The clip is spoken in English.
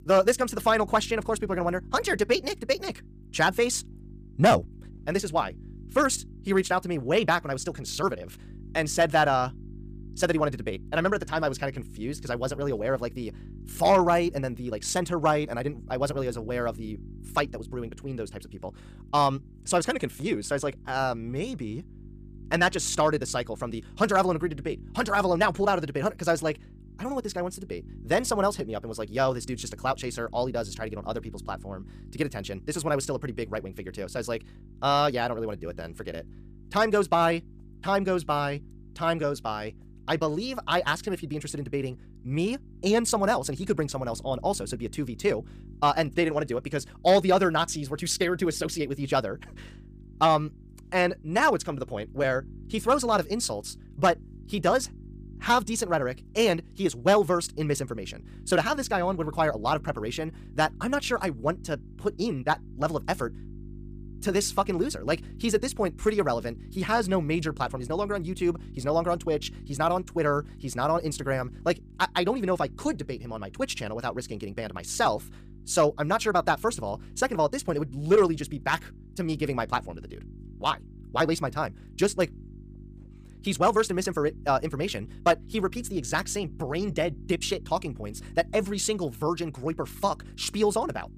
the this comes to the final question. Of course, people are going to wonder, Hunter, debate Nick, debate Nick chad face no and this is why first he reached out to me way back when i was still conservative and said that uh said that he wanted to debate and i remember at the time i was kind of confused because i wasn't really aware of like the far right and then the like center right and i didn't i wasn't really as aware of the fight that was brewing between those types of people um so i was kind of confused so i was like uh maybe and that just started the cycle from the Hunter Avalon agreed to debate. Hunter Avalon now pulled out of the debate. Because I was like, I don't know what this guy wants to debate. Then someone else hit me up and was like, yo, this dude's just a clout chaser. All he does is try to get on other people's platform to get attention. This is when I was still a pretty big right-wing figure, too. So I was like, uh yeah, I don't really want to do it then. Forget it. Time goes by. Time goes by. Time goes by. I believe I asked him if he'd be interested in debating. Me and someone else, and he could bring someone else on also, so it'd be a 2v2. Uh, and they didn't want to do it because all the other Nazis were too scared to associate with each other. um, and now it's come to the point where he throws a lot of insults, but he does have decent rhetoric and he is well versed in misinformation. So to have this guy on would require a lot of preparation that I'm not sure I want to. Put in that level of effort to this fucking loser. Like, he's at this point pretty irrelevant. He has no major platform. He's no longer on YouTube. He's no longer on Twitch. He's not on Twitter. He's not on Instagram. Like, I, I don't even know if I could debate him on my Twitch channel without risking getting banned myself. So I'm not sure about that, first of all. Second of all, at this point, it would literally just be back to me giving my platform to the dude. Why? Why waste my time? Just like he's well versed in misinformation, misinfa- uh, but he repeats the exact same brain dead dipshit talking points that every single virgin Groiper fuck spiels on about.